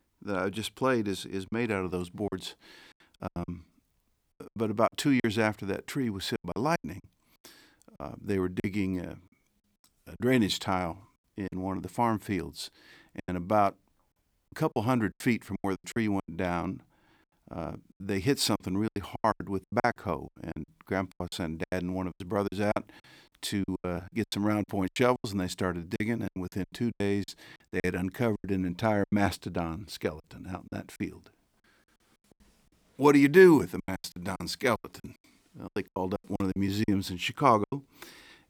that I just played is is made out of those boards, um, but about two years after that tree was hit by lightning, uh, they were digging a, a drainage tile in one of the farm fields, and about. Couple hundred feet from where the tree went down, uh, they hit something really hard with the backhoe. And Grandpa sent Dad and one of his brothers out to uh, get some round-point shovels, and they started digging. And within two days, they had uncovered an entire mastodon skeleton out in that field. What do you do with a mastodon skeleton? Well, they called up one of the museums in Chicago,